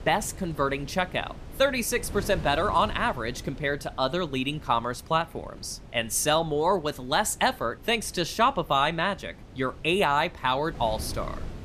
best converting checkout, 36% better on average compared to other leading commerce platforms. And sell more with less effort thanks to Shopify Magic, your AI powered all star.